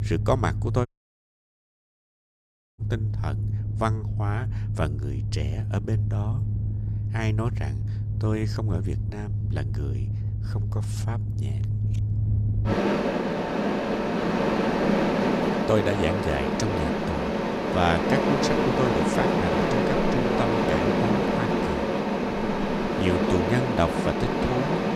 sự có mặt của tôi sống tinh thần, văn hóa và người trẻ ở bên đó. Ai nói rằng tôi không ở Việt Nam là người không có pháp nhãn. Tôi đã giảng dạy trong nhà tù và các cuốn sách của tôi được phát hành trong các trung tâm cải huấn Hoa Kỳ. Nhiều tù nhân đọc và thích thú